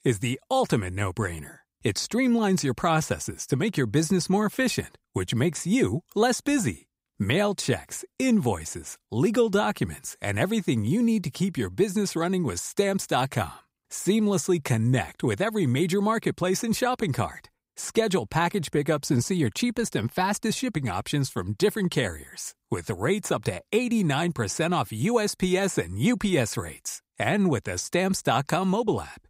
is the ultimate no brainer. It streamlines your processes to make your business more efficient, which makes you less busy. Mail checks, invoices, legal documents, and everything you need to keep your business running with Stamps.com seamlessly connect with every major marketplace and shopping cart. Schedule package pickups and see your cheapest and fastest shipping options from different carriers with rates up to 89% off USPS and UPS rates. And with the stamps.com mobile app,